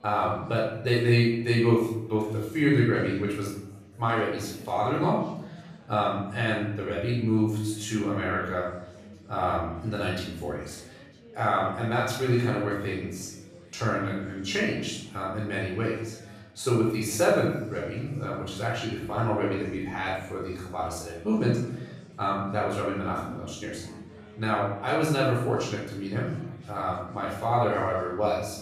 but they, they, they both, both the fear, of the Rebbe, which was. My Rebbe's father-in-law, um, and the Rebbe moved to America um, in the 1940s, um, and that's really kind of where things turned and, and changed um, in many ways. So, with the seventh Rebbe, um, which is actually the final Rebbe that we've had for the Chabad Hasidic movement, um, that was Rabbi Menachem Mendel Schneerson. Now, I was never fortunate to meet him. Uh, my father, however, was.